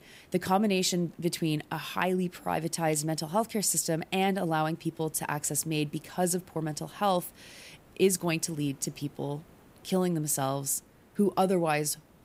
The combination between a highly privatized mental health care system and allowing people to access MAID because of poor mental health is going to lead to people killing themselves who otherwise